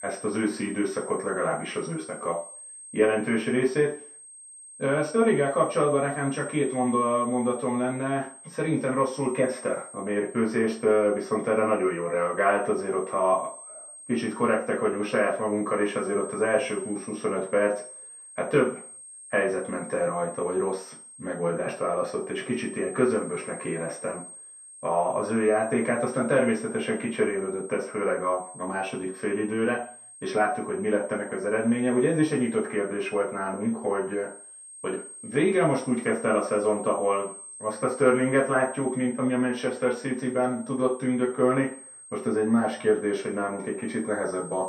Ezt az őszi időszakot legalábbis az ősznek a jelentős részét. Sterling kapcsolatban nekem csak két mondom, mondatom lenne. Szerintem rosszul kezdte a mérkőzést, viszont erre nagyon jól reagált. Azért ott, ha kicsit korrektek vagyunk saját magunkkal is, azért ott az első 20-25 perc, hát több helyzet ment el rajta, vagy rossz megoldást válaszott, és kicsit ilyen közömbösnek éreztem a, az ő játékát. Aztán természetesen kicserélődött ez főleg a, a második félidőre, és láttuk, hogy mi lett ennek az eredménye. Ugye ez is egy nyitott kérdés volt nálunk, hogy hogy végre most úgy kezdte el a szezont, ahol azt a Sterlinget látjuk, mint ami a Manchester City-ben tudott tündökölni. Most ez egy más kérdés, hogy nálunk egy kicsit nehezebb a,